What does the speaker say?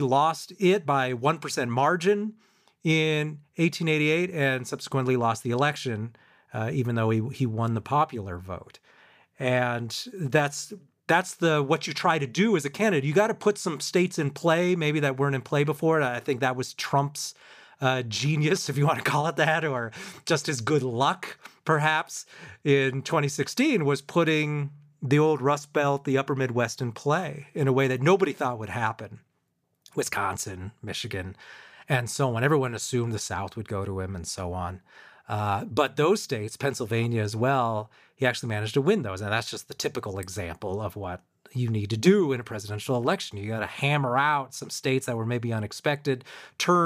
lost it by one percent margin in 1888, and subsequently lost the election, uh, even though he he won the popular vote. And that's that's the what you try to do as a candidate. You got to put some states in play, maybe that weren't in play before. And I think that was Trump's. Uh, genius, if you want to call it that, or just his good luck, perhaps in 2016, was putting the old Rust Belt, the upper Midwest, in play in a way that nobody thought would happen. Wisconsin, Michigan, and so on. Everyone assumed the South would go to him and so on. Uh, but those states, Pennsylvania as well, he actually managed to win those. And that's just the typical example of what. You need to do in a presidential election. You got to hammer out some states that were maybe unexpected.